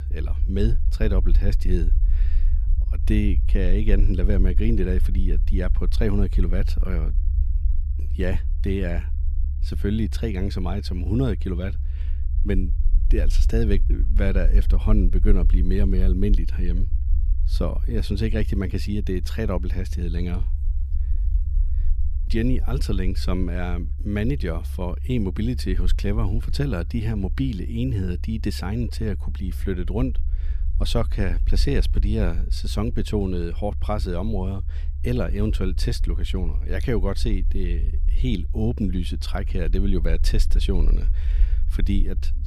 eller med tredobbelt hastighed. Og det kan jeg ikke end lade være med at grine i dag, fordi at de er på 300 kW, og ja, det er selvfølgelig tre gange så meget som 100 kW, men det er altså stadigvæk, hvad der efterhånden begynder at blive mere og mere almindeligt herhjemme. Så jeg synes ikke rigtigt, man kan sige, at det er tre dobbelt hastighed længere. Jenny Alterling, som er manager for e-mobility hos Clever, hun fortæller, at de her mobile enheder de er designet til at kunne blive flyttet rundt, og så kan placeres på de her sæsonbetonede, hårdt pressede områder, eller eventuelle testlokationer. Jeg kan jo godt se det helt åbenlyse træk her, det vil jo være teststationerne, fordi at